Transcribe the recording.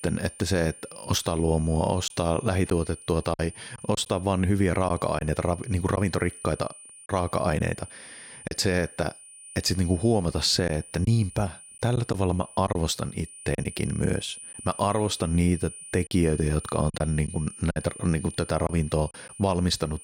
että se, että ostaa luomua, ostaa lähituotettua tai ostaa vain hyviä raaka-aineita, ra, niin ravintorikkaita raaka-aineita. Että se, että, että sitten niin huomata se, että niinpä, tällä tavalla mä arvostan itteenikin myös. Mä arvostan niitä tekijöitä, jotka on tämän, niin kuin, näitä, niin kuin, tätä ravintoa valmistanut